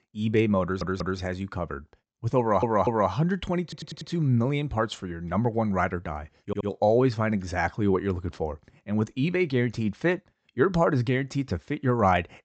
eBay Motors has you covered. With over 122 million parts for your number one ride or die, you'll always find exactly what you're looking for. And with eBay Guaranteed Fit, your part is guaranteed to fit your ride